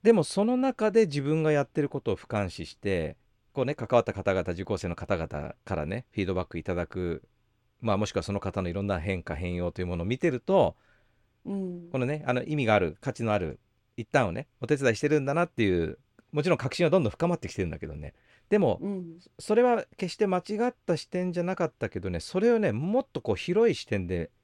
でもその中で自分がやってることを俯瞰視してこうね関わった方々受講生の方々からねフィードバックいただくまあもしくはその方のいろんな変化変容というものを見てると、うん、このねあの意味がある価値のある一端をねお手伝いしてるんだなっていう。もちろんんんん確信はどんどどん深まってきてきるんだけどねでも、うん、それは決して間違った視点じゃなかったけどねそれをねもっとこう広い視点で